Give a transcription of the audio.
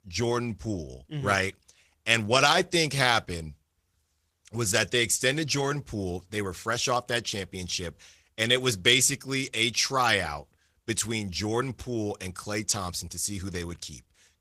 jordan poole mm-hmm. right and what i think happened was that they extended jordan poole they were fresh off that championship and it was basically a tryout between jordan poole and clay thompson to see who they would keep